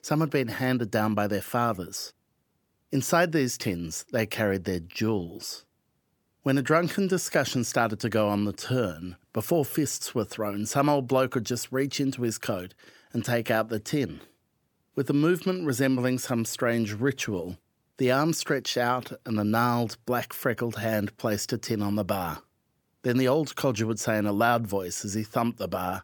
Some had been handed down by their fathers. Inside these tins, they carried their jewels. When a drunken discussion started to go on the turn, before fists were thrown, some old bloke would just reach into his coat and take out the tin. With a movement resembling some strange ritual, the arm stretched out, and a gnarled, black, freckled hand placed a tin on the bar. Then the old codger would say in a loud voice as he thumped the bar,